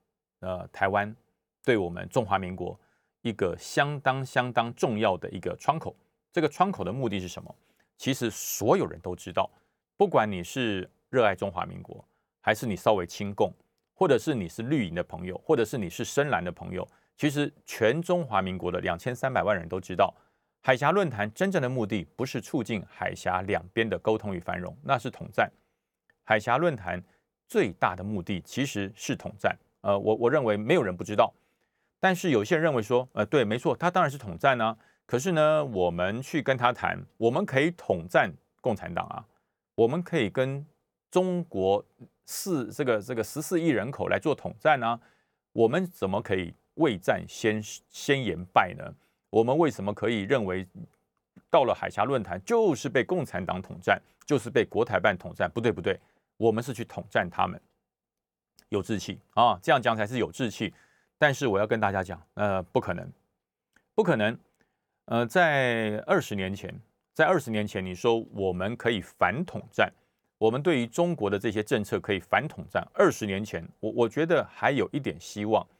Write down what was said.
呃台湾对我们中华民国一个相当相当重要的一个窗口。这个窗口的目的是什么？其实所有人都知道，不管你是热爱中华民国，还是你稍微亲共，或者是你是绿营的朋友，或者是你是深蓝的朋友，其实全中华民国的两千三百万人都知道。海峡论坛真正的目的不是促进海峡两边的沟通与繁荣，那是统战。海峡论坛最大的目的其实是统战。呃，我我认为没有人不知道，但是有些人认为说，呃，对，没错，他当然是统战啊。可是呢，我们去跟他谈，我们可以统战共产党啊，我们可以跟中国四这个这个十四亿人口来做统战啊，我们怎么可以未战先先言败呢？我们为什么可以认为到了海峡论坛就是被共产党统战，就是被国台办统战？不对，不对，我们是去统战他们，有志气啊，这样讲才是有志气。但是我要跟大家讲，呃，不可能，不可能。呃，在二十年前，在二十年前，你说我们可以反统战，我们对于中国的这些政策可以反统战。二十年前，我我觉得还有一点希望